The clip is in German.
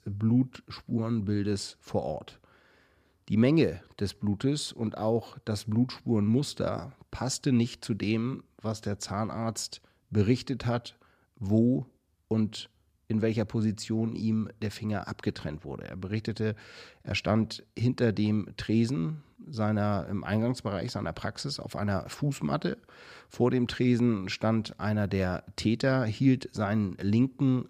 Blutspurenbildes vor Ort. Die Menge des Blutes und auch das Blutspurenmuster passte nicht zu dem, was der Zahnarzt berichtet hat. Wo und in welcher Position ihm der Finger abgetrennt wurde. Er berichtete, er stand hinter dem Tresen seiner, im Eingangsbereich seiner Praxis auf einer Fußmatte. Vor dem Tresen stand einer der Täter, hielt seinen linken